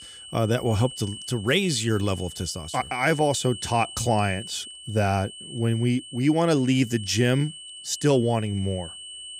uh, that will help to, to raise your level of testosterone I, i've also taught clients that when we, we want to leave the gym still wanting more